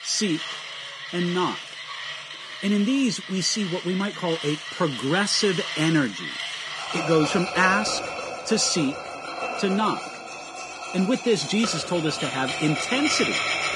seek, and knock. And in these, we see what we might call a progressive energy. It goes from ask to seek to knock. And with this, Jesus told us to have intensity,